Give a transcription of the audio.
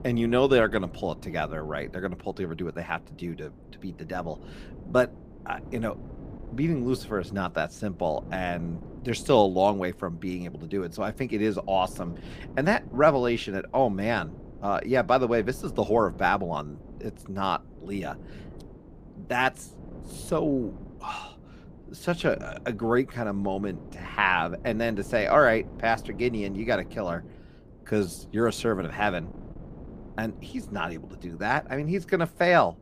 And you know they're going to pull it together, right? They're going to pull together, do what they have to do to, to beat the devil. But, uh, you know, beating Lucifer is not that simple and there's still a long way from being able to do it. So I think it is awesome. And that revelation that, oh man, uh yeah, by the way, this is the horror of Babylon. It's not Leah. That's so oh, such a, a great kind of moment to have and then to say all right pastor gideon you got to kill her because you're a servant of heaven and he's not able to do that i mean he's going to fail